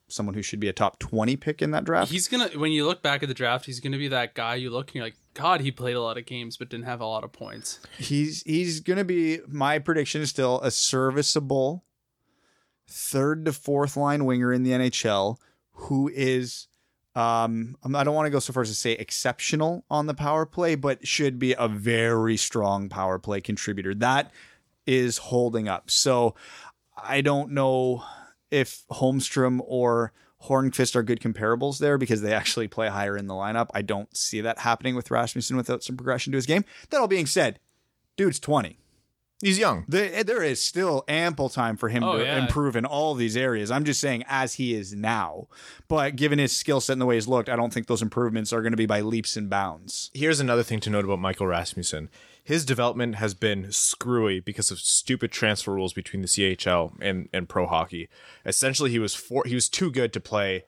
someone who should be a top twenty pick in that draft. He's going to. When you look back at the draft, he's going to be that guy you look and you are like, God, he played a lot of games but didn't have a lot of points. He's he's going to be. My prediction is still a serviceable third to fourth line winger in the NHL who is. Um, I don't want to go so far as to say exceptional on the power play, but should be a very strong power play contributor. That is holding up. So I don't know if Holmstrom or Hornfist are good comparables there because they actually play higher in the lineup. I don't see that happening with Rasmussen without some progression to his game. That all being said, dude's twenty. He's young. The, there is still ample time for him oh, to yeah. improve in all these areas. I'm just saying, as he is now. But given his skill set and the way he's looked, I don't think those improvements are going to be by leaps and bounds. Here's another thing to note about Michael Rasmussen his development has been screwy because of stupid transfer rules between the CHL and, and pro hockey. Essentially, he was, for, he was too good to play